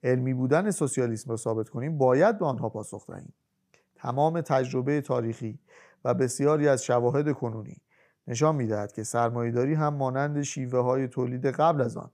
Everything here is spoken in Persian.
علمی بودن سوسیالیسم را ثابت کنیم باید به با آنها پاسخ دهیم تمام تجربه تاریخی و بسیاری از شواهد کنونی نشان میدهد که سرمایهداری هم مانند شیوه های تولید قبل از آن